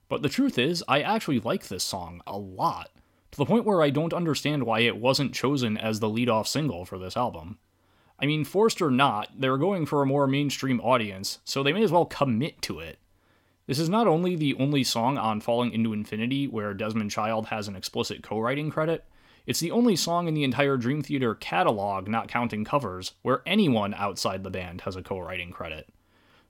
but the truth is, I actually like this song a lot. To the point where I don't understand why it wasn't chosen as the lead off single for this album. I mean, forced or not, they're going for a more mainstream audience, so they may as well commit to it. This is not only the only song on Falling Into Infinity where Desmond Child has an explicit co writing credit, it's the only song in the entire Dream Theater catalog, not counting covers, where anyone outside the band has a co writing credit.